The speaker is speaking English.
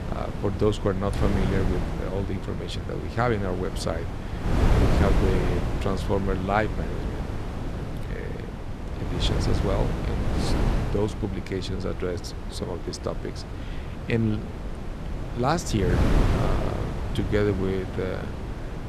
for those who are not familiar with all the information that we have in our website, uh, we have the transformer life management. Mm-hmm. Uh, editions as well and those publications address some of these topics and l- last year uh, together with uh,